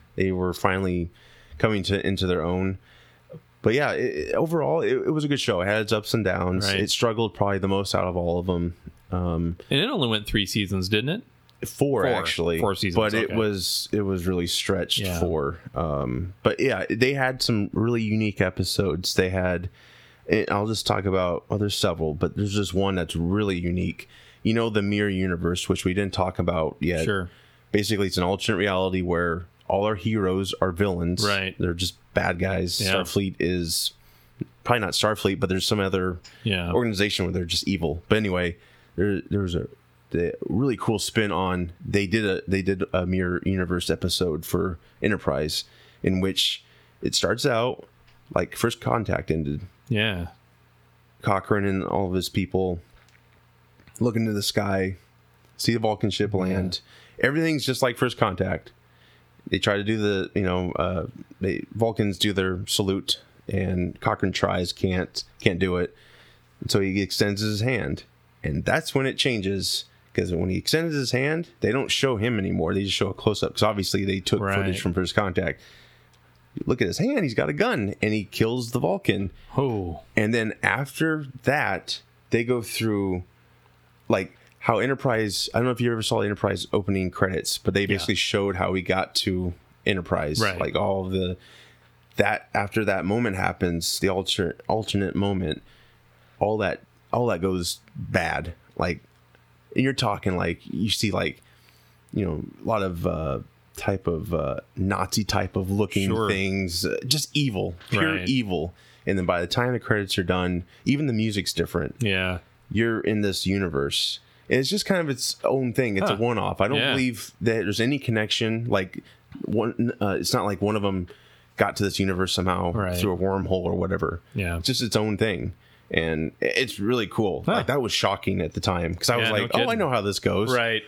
they were finally coming to into their own but yeah it, overall it, it was a good show it had its ups and downs right. it struggled probably the most out of all of them um and it only went three seasons didn't it four, four actually four seasons but okay. it was it was really stretched yeah. for um but yeah they had some really unique episodes they had and I'll just talk about. Well, there's several, but there's just one that's really unique. You know, the mirror universe, which we didn't talk about yet. Sure. Basically, it's an alternate reality where all our heroes are villains. Right. They're just bad guys. Yeah. Starfleet is probably not Starfleet, but there's some other yeah. organization where they're just evil. But anyway, there, there was a, a really cool spin on. They did a they did a mirror universe episode for Enterprise, in which it starts out like first contact ended. Yeah, Cochrane and all of his people look into the sky, see the Vulcan ship land. Yeah. Everything's just like First Contact. They try to do the, you know, uh, they, Vulcans do their salute, and Cochrane tries, can't, can't do it. And so he extends his hand, and that's when it changes because when he extends his hand, they don't show him anymore. They just show a close up because obviously they took right. footage from First Contact. Look at his hand; he's got a gun, and he kills the Vulcan and then after that they go through like how enterprise i don't know if you ever saw enterprise opening credits but they basically yeah. showed how we got to enterprise right like all of the that after that moment happens the alternate alternate moment all that all that goes bad like and you're talking like you see like you know a lot of uh, type of uh nazi type of looking sure. things just evil pure right. evil and then by the time the credits are done, even the music's different. Yeah, you're in this universe, and it's just kind of its own thing. It's huh. a one-off. I don't yeah. believe that there's any connection. Like one, uh, it's not like one of them got to this universe somehow right. through a wormhole or whatever. Yeah, It's just its own thing, and it's really cool. Huh. Like that was shocking at the time because I yeah, was like, no "Oh, kidding. I know how this goes. Right?